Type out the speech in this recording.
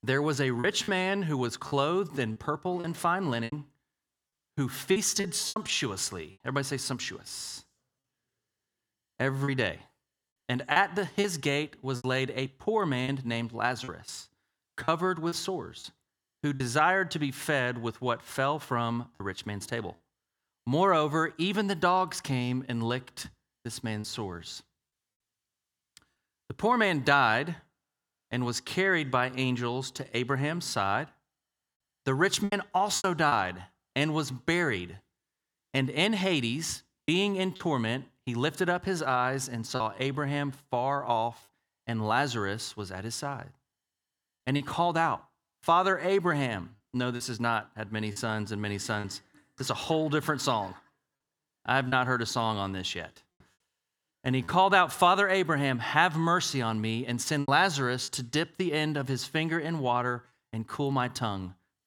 There was a rich man who was clothed in purple and fine linen, who feasted sumptuously. Everybody say sumptuous. Every day. And at the, his gate was laid a poor man named Lazarus, covered with sores. Who desired to be fed with what fell from the rich man's table. Moreover, even the dogs came and licked this man's sores. The poor man died and was carried by angels to Abraham's side. The rich man also died and was buried. And in Hades, being in torment, he lifted up his eyes and saw Abraham far off, and Lazarus was at his side. And he called out, Father Abraham, no, this is not had many sons and many sons. This is a whole different song. I have not heard a song on this yet. And he called out, Father Abraham, have mercy on me and send Lazarus to dip the end of his finger in water and cool my tongue,